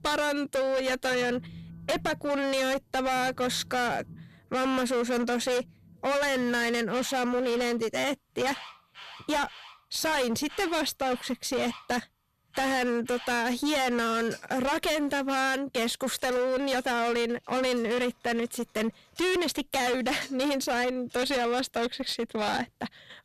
parantua ja toi on epäkunnioittavaa, koska vammaisuus on tosi olennainen osa mun identiteettiä. Ja sain sitten vastaukseksi, että tähän tota, hienoon rakentavaan keskusteluun, jota olin, olin yrittänyt sitten tyynesti käydä, niin sain tosiaan vastaukseksi vaan, että